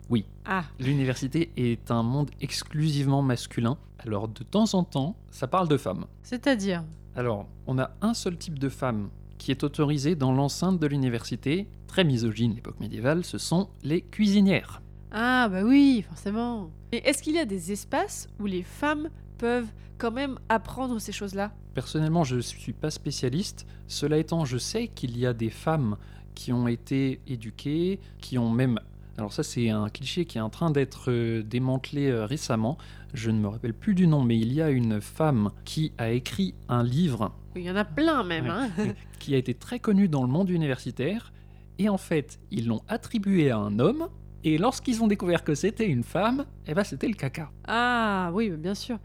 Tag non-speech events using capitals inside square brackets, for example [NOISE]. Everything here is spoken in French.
Oui. Ah. L'université est un monde exclusivement masculin. Alors de temps en temps, ça parle de femmes. C'est-à-dire Alors on a un seul type de femme. Qui est autorisée dans l'enceinte de l'université. Très misogyne l'époque médiévale, ce sont les cuisinières. Ah bah oui, forcément. Mais est-ce qu'il y a des espaces où les femmes peuvent quand même apprendre ces choses-là Personnellement, je ne suis pas spécialiste. Cela étant, je sais qu'il y a des femmes qui ont été éduquées, qui ont même. Alors ça, c'est un cliché qui est en train d'être démantelé récemment. Je ne me rappelle plus du nom, mais il y a une femme qui a écrit un livre. Il y en a plein même, ouais, hein. [LAUGHS] qui a été très connu dans le monde universitaire. Et en fait, ils l'ont attribué à un homme. Et lorsqu'ils ont découvert que c'était une femme, eh ben c'était le caca. Ah oui, bien sûr.